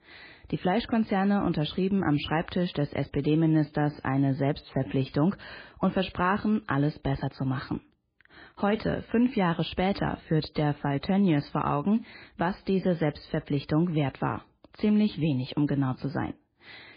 Die Fleischkonzerne unterschrieben am Schreibtisch des SPD-Ministers eine Selbstverpflichtung und versprachen, alles besser zu machen. Heute, fünf Jahre später, führt der Fall Tönnies vor Augen, was diese Selbstverpflichtung wert war. Ziemlich wenig, um genau zu sein.